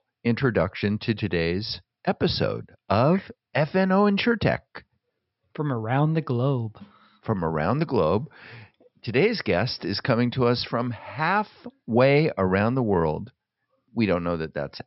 introduction to today's episode of FNO InsureTech. From around the globe. From around the globe. Today's guest is coming to us from halfway around the world we don't know that that's